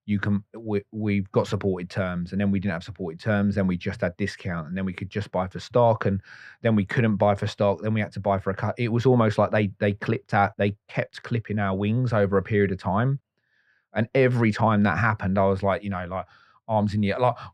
you can we we've got supported terms and then we didn't have supported terms then we just had discount and then we could just buy for stock and then we couldn't buy for stock then we had to buy for a cut it was almost like they they clipped our they kept clipping our wings over a period of time and every time that happened, I was like, you know, like arms in the air. like,